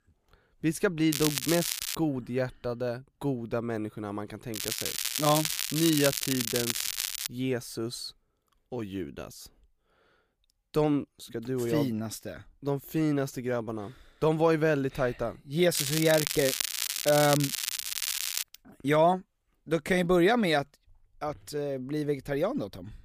Vi ska bli de mest godhjärtade, goda människorna man kan tänka sig Ja Nya tidens Jesus och Judas De ska du och finaste. jag.. Finaste De finaste grabbarna, de var ju väldigt tajta Jesus och Jerker, um, Ja, då kan jag börja med att att eh, bli vegetarian då Tom?